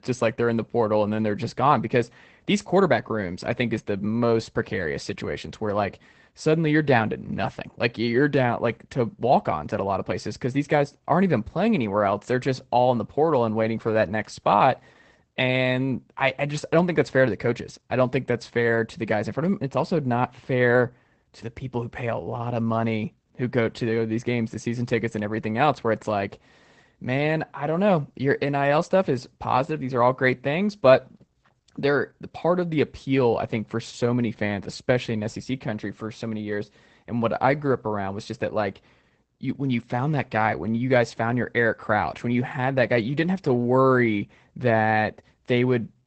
just like they're in the portal and then they're just gone because these quarterback rooms, I think, is the most precarious situations where like suddenly you're down to nothing like you're down like to walk-ons at a lot of places because these guys aren't even playing anywhere else they're just all in the portal and waiting for that next spot and I, I just i don't think that's fair to the coaches i don't think that's fair to the guys in front of them it's also not fair to the people who pay a lot of money who go to these games the season tickets and everything else where it's like man i don't know your nil stuff is positive these are all great things but they're part of the appeal I think for so many fans especially in SEC country for so many years and what I grew up around was just that like you when you found that guy when you guys found your Eric crouch when you had that guy you didn't have to worry that they would